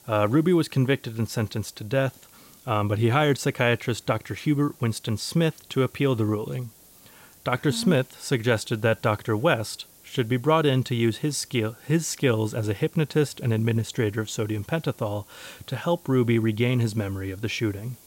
uh, ruby was convicted and sentenced to death um, but he hired psychiatrist dr hubert winston smith to appeal the ruling. Dr. Smith suggested that Dr. West should be brought in to use his, skill, his skills as a hypnotist and administrator of sodium pentothal to help Ruby regain his memory of the shooting.